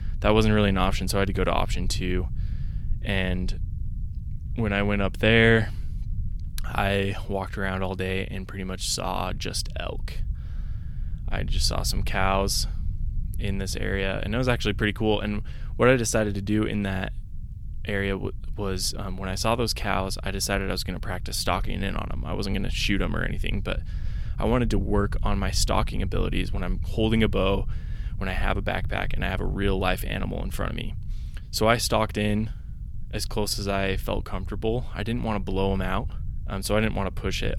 that wasn't really an option so i had to go to option two and when i went up there i walked around all day and pretty much saw just elk i just saw some cows in this area, and it was actually pretty cool. And what I decided to do in that area w- was, um, when I saw those cows, I decided I was going to practice stalking in on them. I wasn't going to shoot them or anything, but I wanted to work on my stalking abilities when I'm holding a bow, when I have a backpack, and I have a real life animal in front of me. So I stalked in as close as I felt comfortable. I didn't want to blow them out, um, so I didn't want to push it